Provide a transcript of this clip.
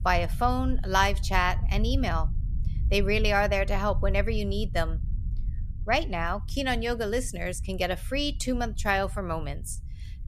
via phone, live chat, and email. They really are there to help whenever you need them. Right now, Keen on Yoga listeners can get a free 2-month trial for Moments.